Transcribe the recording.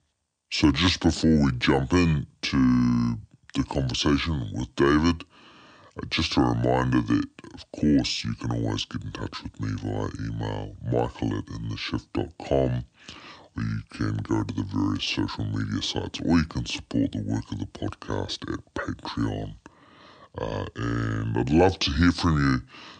so just before we jump into the conversation with David, uh, just a reminder that, of course, you can always get in touch with me via email, michael at in the com, or you can go to the various social media sites, or you can support the work of the podcast at Patreon. Uh, and I'd love to hear from you.